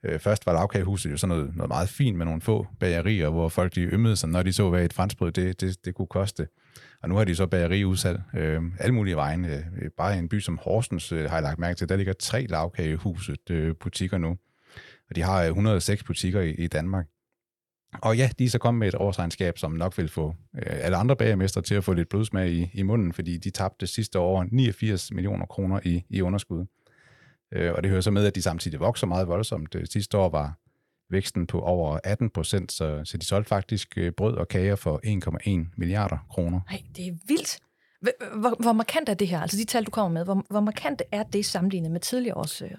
Først var lavkagehuset jo sådan noget, noget meget fint med nogle få bagerier, hvor folk de ymmede, sig, når de så, hvad et franskbrød, det, det, det kunne koste. Og nu har de så bageriudsalg, øh, alle mulige vejene. bare en by som Horsens øh, har jeg lagt mærke til, der ligger tre lavkagehuset øh, butikker nu, og de har øh, 106 butikker i, i Danmark. Og ja, de er så kommet med et årsregnskab, som nok vil få øh, alle andre bagermester til at få lidt blodsmag i, i munden, fordi de tabte sidste år 89 millioner kroner i, i underskud. Øh, og det hører så med, at de samtidig vokser meget voldsomt. Sidste år var... Væksten på over 18 procent, så de solgte faktisk brød og kager for 1,1 milliarder kroner. Nej, det er vildt. Hvor, hvor markant er det her? Altså de tal, du kommer med, hvor, hvor markant er det sammenlignet med tidligere års